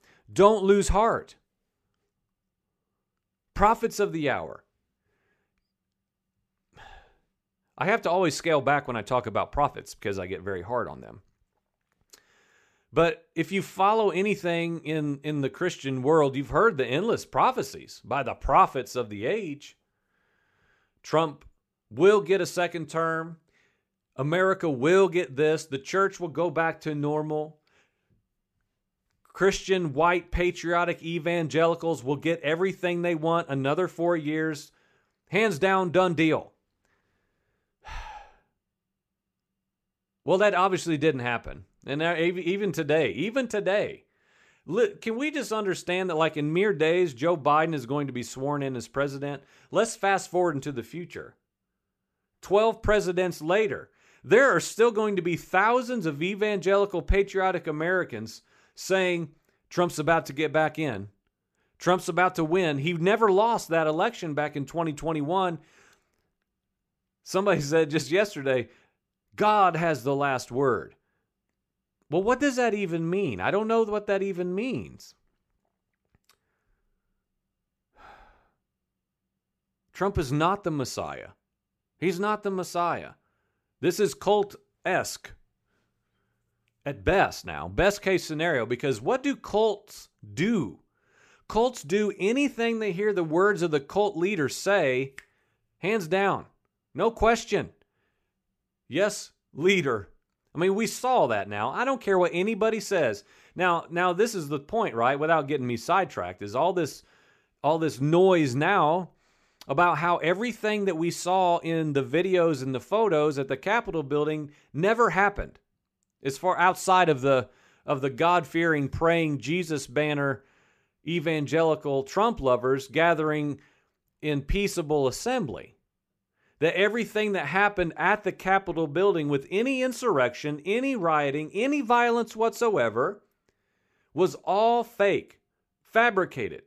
Don't lose heart. Prophets of the hour. I have to always scale back when I talk about prophets because I get very hard on them. But if you follow anything in, in the Christian world, you've heard the endless prophecies by the prophets of the age. Trump will get a second term. America will get this. The church will go back to normal. Christian, white, patriotic evangelicals will get everything they want another four years. Hands down, done deal. Well, that obviously didn't happen. And even today, even today, can we just understand that, like in mere days, Joe Biden is going to be sworn in as president? Let's fast forward into the future. 12 presidents later, there are still going to be thousands of evangelical, patriotic Americans saying, Trump's about to get back in, Trump's about to win. He never lost that election back in 2021. Somebody said just yesterday. God has the last word. Well, what does that even mean? I don't know what that even means. Trump is not the Messiah. He's not the Messiah. This is cult esque at best now, best case scenario, because what do cults do? Cults do anything they hear the words of the cult leader say, hands down, no question. Yes, leader. I mean, we saw that now. I don't care what anybody says. Now, now this is the point, right? Without getting me sidetracked, is all this all this noise now about how everything that we saw in the videos and the photos at the Capitol building never happened. It's far outside of the of the God-fearing, praying, Jesus banner evangelical Trump lovers gathering in peaceable assembly that everything that happened at the capitol building with any insurrection any rioting any violence whatsoever was all fake fabricated